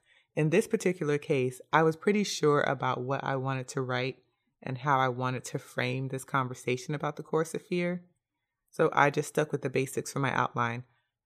in this particular case i was pretty sure about what i wanted to write and how i wanted to frame this conversation about the course of fear so i just stuck with the basics for my outline